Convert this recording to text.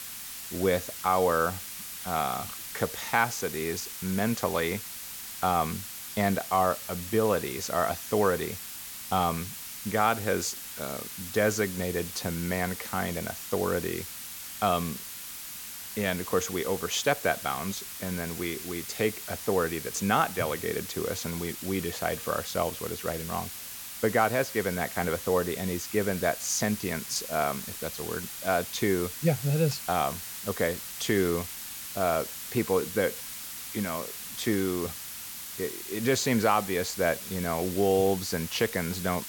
with our uh, capacities mentally um, and our abilities, our authority. Um, God has uh, designated to mankind an authority um and of course we overstep that bounds and then we we take authority that's not delegated to us and we we decide for ourselves what is right and wrong but god has given that kind of authority and he's given that sentience um if that's a word uh to yeah that is um okay to uh people that you know to it, it just seems obvious that you know wolves and chickens don't